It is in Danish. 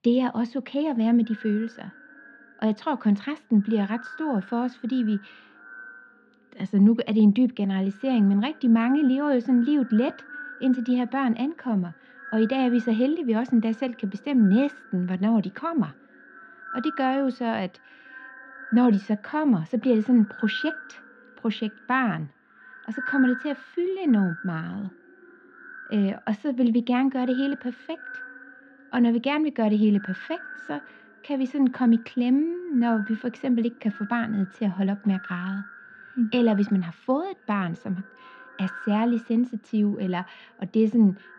det er også okay at være med de følelser. Og jeg tror, kontrasten bliver ret stor for os, fordi vi... Altså nu er det en dyb generalisering, men rigtig mange lever jo sådan livet let, indtil de her børn ankommer. Og i dag er vi så heldige, at vi også endda selv kan bestemme næsten, hvornår de kommer. Og det gør jo så, at... Når de så kommer, så bliver det sådan et projekt, projekt barn. og så kommer det til at fylde enormt meget, og så vil vi gerne gøre det hele perfekt. Og når vi gerne vil gøre det hele perfekt, så kan vi sådan komme i klemme, når vi for eksempel ikke kan få barnet til at holde op med at græde, eller hvis man har fået et barn, som har er særlig sensitiv, eller, og det er sådan